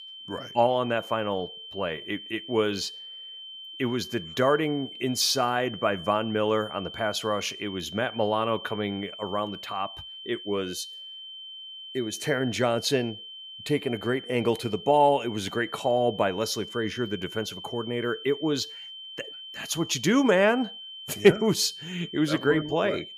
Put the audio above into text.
right, all on that final play. It, it was, it was the darting inside by Von Miller on the pass rush. It was Matt Milano coming around the top. It was, it was Taron Johnson. Taking a great angle to the ball, it was a great call by Leslie Frazier, the defensive coordinator. It was, that, that's what you do, man. It yeah. was, it was a great what it play. Like.